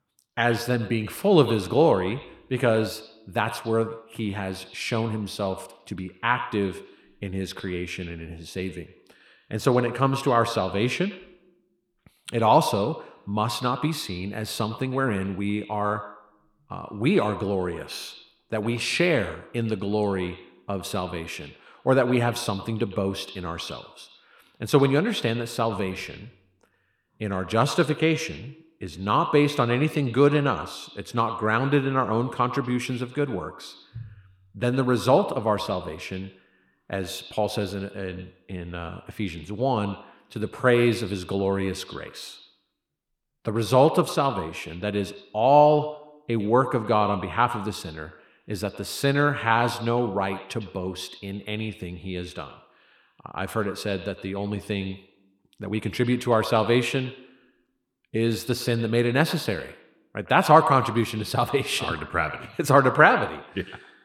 as them being full of his glory, because that's where he has shown himself to be active in his creation and in his saving. And so when it comes to our salvation, it also must not be seen as something wherein we are uh, we are glorious, that we share in the glory of salvation, or that we have something to boast in ourselves. And so, when you understand that salvation in our justification is not based on anything good in us, it's not grounded in our own contributions of good works, then the result of our salvation, as Paul says in in, in uh, Ephesians one to the praise of his glorious grace. The result of salvation that is all a work of God on behalf of the sinner is that the sinner has no right to boast in anything he has done. I've heard it said that the only thing that we contribute to our salvation is the sin that made it necessary. Right? That's our contribution to salvation. Our it's our depravity. It's our depravity.